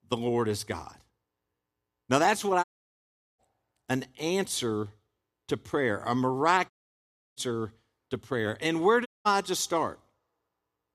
The Lord is God." Now that's what an answer. To prayer, a miraculous answer to prayer. And where did Elijah start?